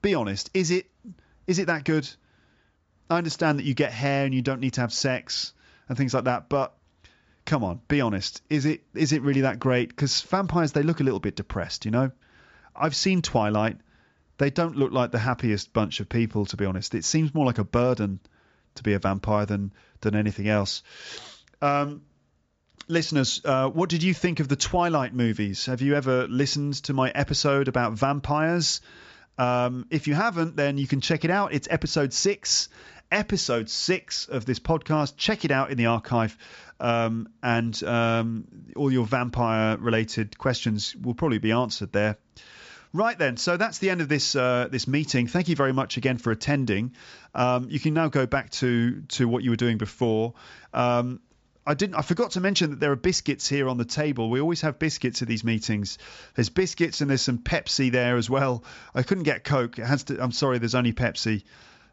be honest is it is it that good i understand that you get hair and you don't need to have sex and things like that but come on be honest is it is it really that great because vampires they look a little bit depressed you know i've seen twilight they don't look like the happiest bunch of people to be honest it seems more like a burden to be a vampire than than anything else um, listeners, uh what did you think of the Twilight movies? Have you ever listened to my episode about vampires um, If you haven't then you can check it out It's episode six episode six of this podcast. Check it out in the archive um, and um, all your vampire related questions will probably be answered there. Right then, so that's the end of this uh this meeting. Thank you very much again for attending. Um you can now go back to to what you were doing before. Um I didn't I forgot to mention that there are biscuits here on the table. We always have biscuits at these meetings. There's biscuits and there's some Pepsi there as well. I couldn't get Coke. It has to I'm sorry, there's only Pepsi.